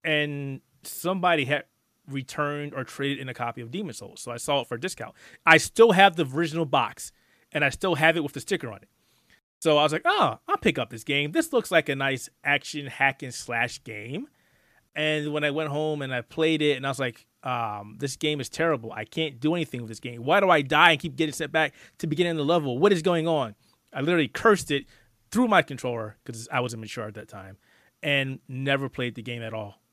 And somebody had returned or traded in a copy of Demon Souls. So I saw it for a discount. I still have the original box and I still have it with the sticker on it. So I was like, oh, I'll pick up this game. This looks like a nice action hacking slash game. And when I went home and I played it, and I was like, um, "This game is terrible. I can't do anything with this game. Why do I die and keep getting sent back to beginning the level? What is going on?" I literally cursed it through my controller because I wasn't mature at that time, and never played the game at all